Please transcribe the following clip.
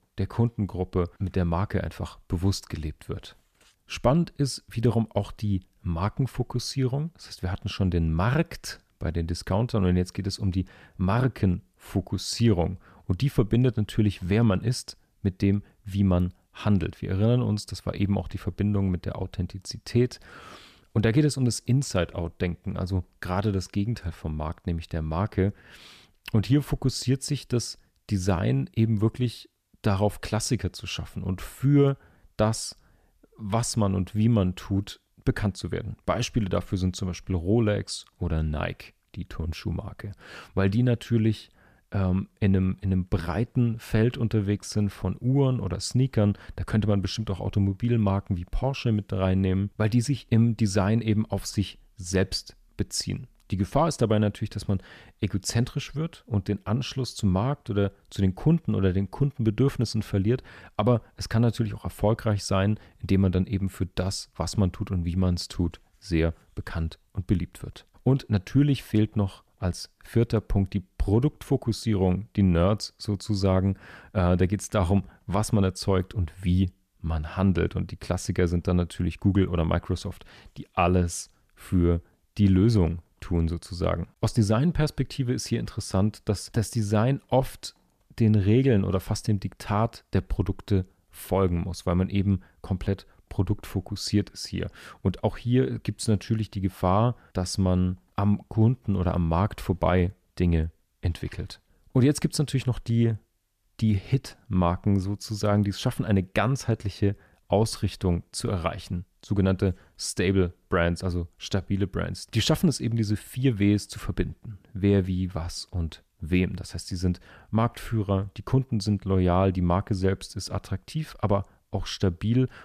der Kundengruppe mit der Marke einfach bewusst gelebt wird. Spannend ist wiederum auch die Markenfokussierung. Das heißt, wir hatten schon den Markt bei den Discountern und jetzt geht es um die Markenfokussierung und die verbindet natürlich, wer man ist, mit dem, wie man handelt. Wir erinnern uns, das war eben auch die Verbindung mit der Authentizität. Und da geht es um das Inside-Out-Denken, also gerade das Gegenteil vom Markt, nämlich der Marke. Und hier fokussiert sich das Design eben wirklich darauf, Klassiker zu schaffen und für das, was man und wie man tut, bekannt zu werden. Beispiele dafür sind zum Beispiel Rolex oder Nike, die Turnschuhmarke, weil die natürlich. In einem, in einem breiten Feld unterwegs sind von Uhren oder Sneakern. Da könnte man bestimmt auch Automobilmarken wie Porsche mit reinnehmen, weil die sich im Design eben auf sich selbst beziehen. Die Gefahr ist dabei natürlich, dass man egozentrisch wird und den Anschluss zum Markt oder zu den Kunden oder den Kundenbedürfnissen verliert. Aber es kann natürlich auch erfolgreich sein, indem man dann eben für das, was man tut und wie man es tut, sehr bekannt und beliebt wird. Und natürlich fehlt noch als vierter Punkt die Produktfokussierung, die Nerds sozusagen. Äh, da geht es darum, was man erzeugt und wie man handelt. Und die Klassiker sind dann natürlich Google oder Microsoft, die alles für die Lösung tun sozusagen. Aus Designperspektive ist hier interessant, dass das Design oft den Regeln oder fast dem Diktat der Produkte folgen muss, weil man eben komplett produktfokussiert ist hier. Und auch hier gibt es natürlich die Gefahr, dass man. Am Kunden oder am Markt vorbei Dinge entwickelt. Und jetzt gibt es natürlich noch die die Hit-Marken sozusagen, die es schaffen eine ganzheitliche Ausrichtung zu erreichen, sogenannte Stable Brands, also stabile Brands. Die schaffen es eben diese vier Ws zu verbinden: Wer, wie, was und wem. Das heißt, sie sind Marktführer, die Kunden sind loyal, die Marke selbst ist attraktiv, aber auch stabil